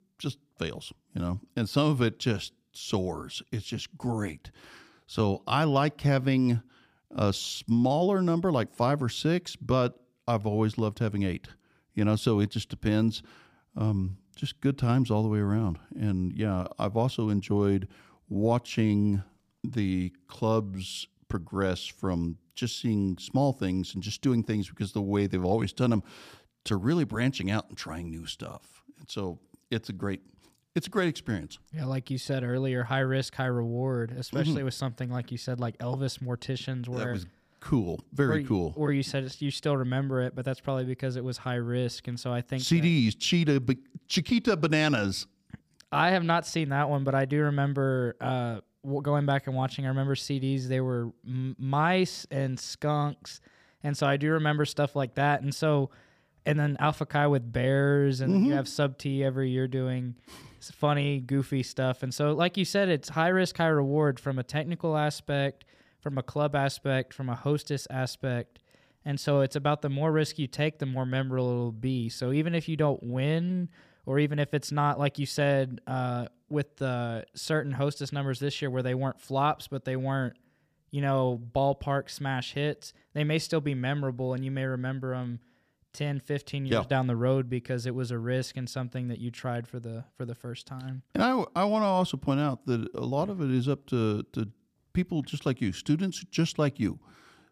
just fails you know and some of it just soars it's just great so i like having a smaller number like five or six but i've always loved having eight you know so it just depends um, just good times all the way around and yeah i've also enjoyed watching the clubs progress from just seeing small things and just doing things because the way they've always done them to really branching out and trying new stuff and so it's a great it's a great experience. Yeah, like you said earlier, high risk, high reward, especially mm-hmm. with something like you said, like Elvis Morticians, where that was cool, very where cool. Or you, you said it, you still remember it, but that's probably because it was high risk, and so I think CDs, that, Cheetah, Chiquita Bananas. I have not seen that one, but I do remember uh, going back and watching. I remember CDs; they were mice and skunks, and so I do remember stuff like that. And so, and then Alpha Kai with bears, and mm-hmm. you have Sub T every year doing. It's funny, goofy stuff. And so, like you said, it's high risk, high reward from a technical aspect, from a club aspect, from a hostess aspect. And so, it's about the more risk you take, the more memorable it'll be. So, even if you don't win, or even if it's not like you said uh, with the certain hostess numbers this year where they weren't flops, but they weren't, you know, ballpark smash hits, they may still be memorable and you may remember them. 10 15 years yeah. down the road because it was a risk and something that you tried for the for the first time and i, I want to also point out that a lot yeah. of it is up to, to people just like you students just like you